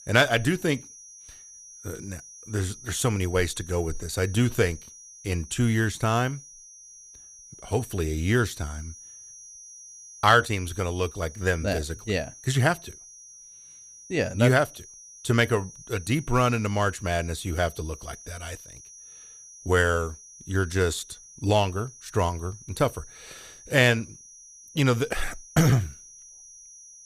and I, I do think uh, now, there's there's so many ways to go with this. I do think. In two years' time, hopefully a year's time, our team's going to look like them that, physically. Yeah. Because you have to. Yeah. That, you have to. To make a, a deep run into March Madness, you have to look like that, I think, where you're just longer, stronger, and tougher. And, you know, the,